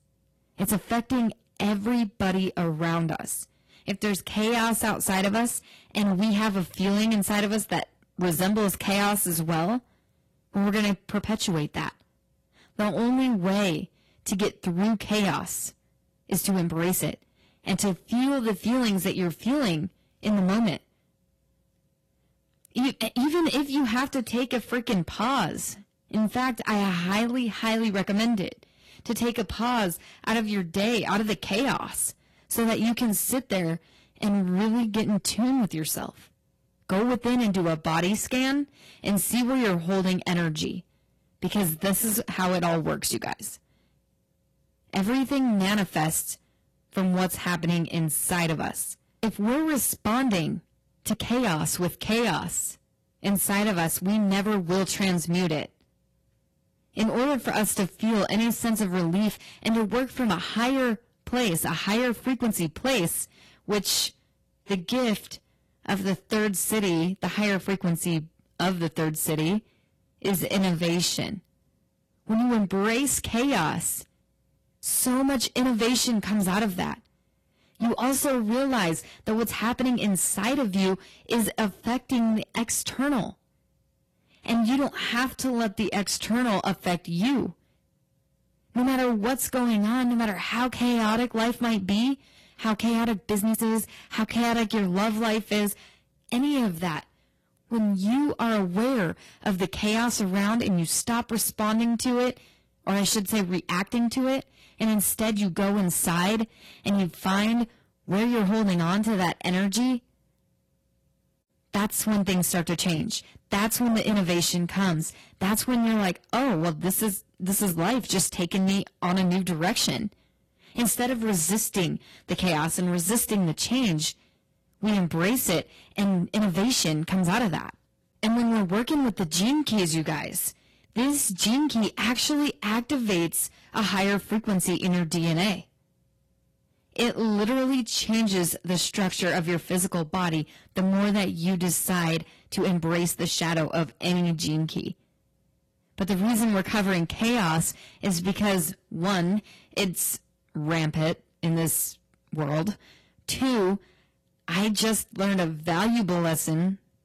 It's affecting everybody around us. If there's chaos outside of us and we have a feeling inside of us that resembles chaos as well, well, we're going to perpetuate that. The only way to get through chaos is to embrace it and to feel the feelings that you're feeling in the moment. Even if you have to take a freaking pause. In fact, I highly, highly recommend it to take a pause out of your day, out of the chaos, so that you can sit there and really get in tune with yourself. Go within and do a body scan and see where you're holding energy, because this is how it all works, you guys. Everything manifests from what's happening inside of us. If we're responding to chaos with chaos inside of us, we never will transmute it. In order for us to feel any sense of relief and to work from a higher place, a higher frequency place, which the gift of the third city, the higher frequency of the third city, is innovation. When you embrace chaos, so much innovation comes out of that. You also realize that what's happening inside of you is affecting the external. And you don't have to let the external affect you. No matter what's going on, no matter how chaotic life might be, how chaotic business is, how chaotic your love life is, any of that, when you are aware of the chaos around and you stop responding to it, or I should say reacting to it, and instead you go inside and you find where you're holding on to that energy that's when things start to change that's when the innovation comes that's when you're like oh well this is this is life just taking me on a new direction instead of resisting the chaos and resisting the change we embrace it and innovation comes out of that and when we're working with the gene keys you guys this gene key actually activates a higher frequency in your dna it literally changes the structure of your physical body the more that you decide to embrace the shadow of any gene key. But the reason we're covering chaos is because one, it's rampant in this world. Two, I just learned a valuable lesson